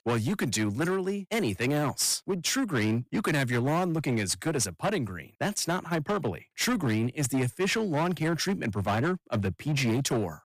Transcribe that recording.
while well, you can do literally anything else. With True Green, you can have your lawn looking as good as a putting green. That's not hyperbole. True green is the official lawn care treatment provider of the PGA Tour.